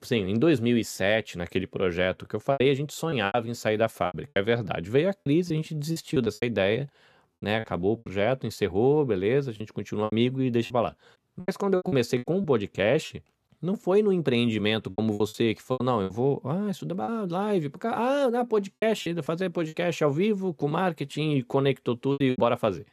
sim, em 2007 naquele projeto que eu falei, a gente sonhava em sair da fábrica, é verdade. Veio a crise, a gente desistiu dessa ideia, né? acabou o projeto, encerrou, beleza. A gente continua amigo e deixa para lá. Mas quando eu comecei com o podcast não foi no empreendimento como você que falou não, eu vou ah estudar live, ah podcast, fazer podcast ao vivo com marketing e conectou tudo e bora fazer.